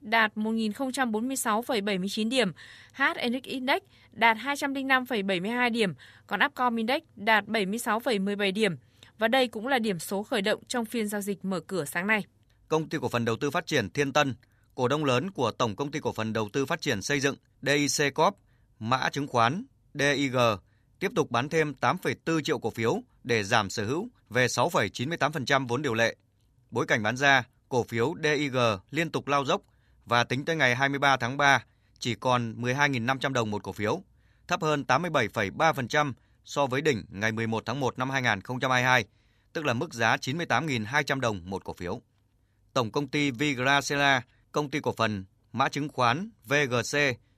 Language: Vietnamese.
đạt 1.046,79 điểm, HNX Index đạt 205,72 điểm, còn Upcom Index đạt 76,17 điểm. Và đây cũng là điểm số khởi động trong phiên giao dịch mở cửa sáng nay. Công ty cổ phần đầu tư phát triển Thiên Tân, cổ đông lớn của Tổng công ty cổ phần đầu tư phát triển xây dựng DIC Corp, mã chứng khoán DIG, tiếp tục bán thêm 8,4 triệu cổ phiếu để giảm sở hữu về 6,98% vốn điều lệ. Bối cảnh bán ra cổ phiếu DIG liên tục lao dốc và tính tới ngày 23 tháng 3 chỉ còn 12.500 đồng một cổ phiếu, thấp hơn 87,3% so với đỉnh ngày 11 tháng 1 năm 2022, tức là mức giá 98.200 đồng một cổ phiếu. Tổng công ty Vigracela, công ty cổ phần, mã chứng khoán VGC